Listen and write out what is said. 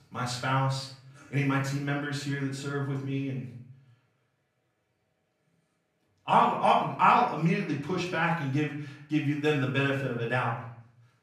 my spouse, any of my team members here that serve with me, and I'll, I'll, I'll immediately push back and give give them the benefit of a doubt.